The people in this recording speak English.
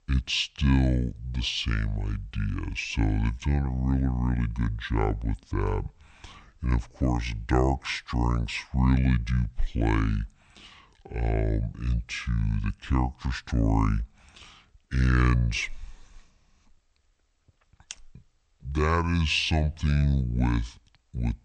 it's still the same idea. So they've done a really really good job with that. And of course, dark strengths really do play um, into the character story and. That is something with with